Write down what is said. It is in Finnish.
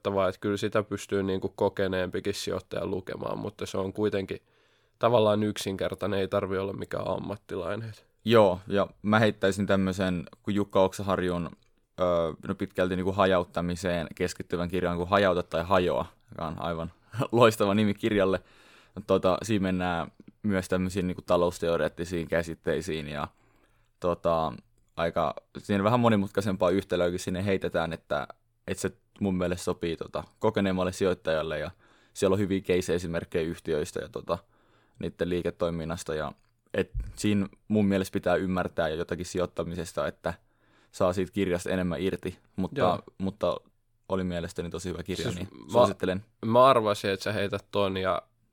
että kyllä sitä pystyy niin kuin kokeneempikin sijoittaja lukemaan, mutta se on kuitenkin tavallaan yksinkertainen, ei tarvi olla mikään ammattilainen. Joo, ja mä heittäisin tämmöisen, kun Jukka Oksaharjun öö, pitkälti niin kuin hajauttamiseen keskittyvän kirjan kuin Hajauta tai hajoa, joka on aivan loistava nimi kirjalle, mutta siinä mennään myös tämmöisiin niin talousteoreettisiin käsitteisiin ja Tota, Aika. Siinä vähän monimutkaisempaa yhtälöäkin sinne heitetään, että, että se mun mielestä sopii tuota, kokeneemmalle sijoittajalle ja siellä on hyviä keise-esimerkkejä yhtiöistä ja tuota, niiden liiketoiminnasta. Ja, et, siinä mun mielestä pitää ymmärtää ja jotakin sijoittamisesta, että saa siitä kirjasta enemmän irti, mutta, mutta oli mielestäni tosi hyvä kirja. Siis niin mä, suosittelen. mä arvasin, että sä heität ton ja